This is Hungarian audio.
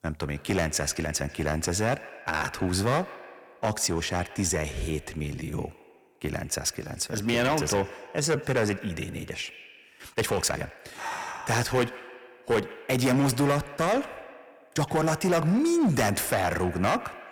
nem tudom én, 999 ezer áthúzva, akciós ár 17 millió 999 000. Ez milyen autó? Ez a például az egy ID4-es. De egy Volkswagen. Tehát, hogy, hogy egy ilyen mozdulattal gyakorlatilag mindent felrúgnak,